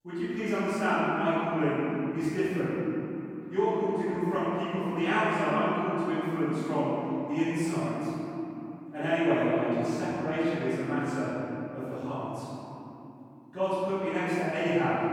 would you please understand that my calling is different? You're called to confront people from the outside. I'm called to influence from the inside. And anyway, Elijah, separation is a matter of the heart. God's put me next to Ahab,